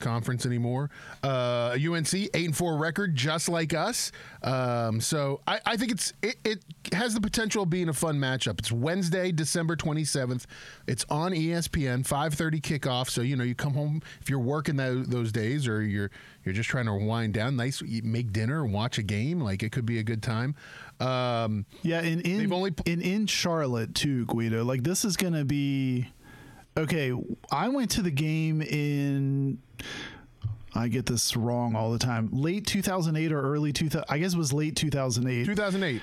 conference anymore uh, unc 8-4 and four record just like us um, so I, I think it's it, it has the potential of being a fun matchup it's wednesday december 27th it's on espn 5.30 kickoff so you know you come home if you're working those days or you're you're just trying to wind down nice make dinner watch a game like it could be a good time um, yeah and in, only... and in charlotte too guido like this is gonna be Okay, I went to the game in. I get this wrong all the time. Late two thousand eight or early two thousand. I guess it was late two thousand eight. Two thousand